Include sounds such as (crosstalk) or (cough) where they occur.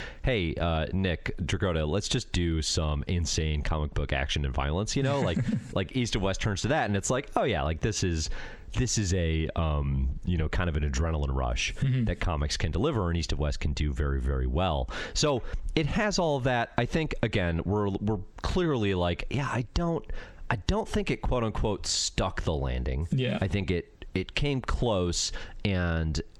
"Hey, uh, Nick Dragota, let's just do some insane comic book action and violence," you know, like, (laughs) like East of West turns to that, and it's like, "Oh yeah, like this is, this is a, um, you know, kind of an adrenaline rush mm-hmm. that comics can deliver, and East of West can do very, very well." So it has all that. I think again, we're we're clearly like, yeah, I don't, I don't think it quote unquote stuck the landing. Yeah, I think it it came close and